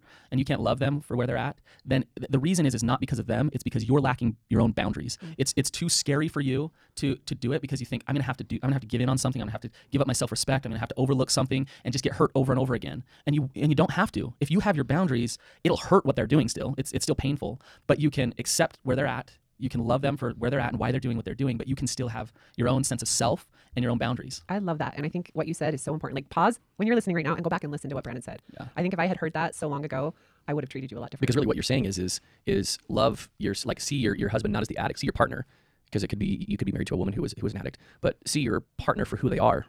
and you can't love them for where they're at then th- the reason is is not because of them it's because you're lacking your own boundaries. Mm. It's it's too scary for you to to do it because you think I'm going to have to do I'm going to have to give in on something, I'm going to have to give up my self-respect, I'm going to have to overlook something and just get hurt over and over again. And you and you don't have to. If you have your boundaries, it'll hurt what they're doing still. It's it's still painful, but you can accept where they're at. You can love them for where they're at and why they're doing what they're doing, but you can still have your own sense of self and your own boundaries. I love that and I think what you said is so important. Like pause when you're listening right now and go back and listen to what Brandon said. Yeah. I think if I had heard that so long ago, I would have treated you a lot differently. Because really what you're saying is is is love your like see your your husband not as the addict, see your partner because it could be you could be married to a woman who is who is an addict, but see your partner for who they are